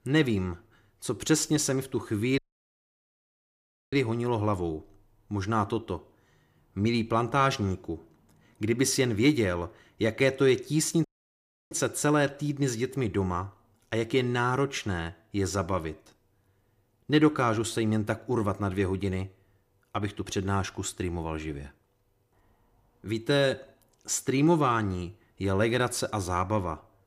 Nevím, co přesně se mi v tu chvíli honilo hlavou. Možná toto. Milý plantážníku, kdyby si jen věděl, jaké to je tísnice celé týdny s dětmi doma a jak je náročné je zabavit. Nedokážu se jim jen tak urvat na dvě hodiny, abych tu přednášku streamoval živě. Víte, streamování je legrace a zábava,